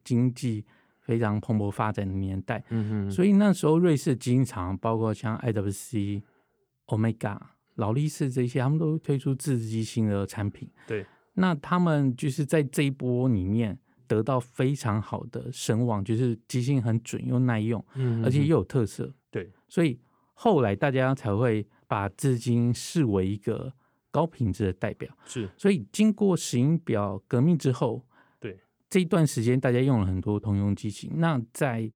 经济非常蓬勃发展的年代，嗯哼，所以那时候瑞士经常包括像 IWC、Omega、劳力士这些，他们都推出自制芯的产品。对，那他们就是在这一波里面。得到非常好的神网，就是机芯很准又耐用，嗯嗯嗯而且又有特色，对，所以后来大家才会把资金视为一个高品质的代表。是，所以经过石英表革命之后，对这一段时间大家用了很多通用机型。那在